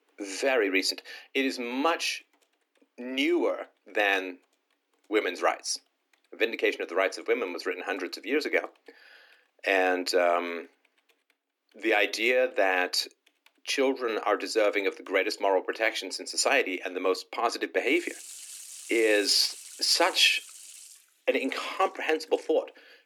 very recent. It is much newer than women's rights. Vindication of the Rights of Women was written hundreds of years ago. And um, the idea that children are deserving of the greatest moral protections in society and the most positive behavior is such an incomprehensible thought